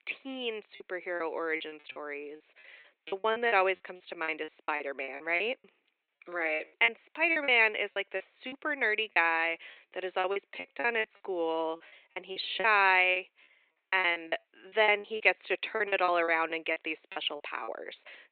teen superhero origin stories, the one that always comes to mind is Spider Man, right? Right. And Spider Man is like the super nerdy guy that is always picked on at school and he's shy and then he gets to turn it all around and get these special powers.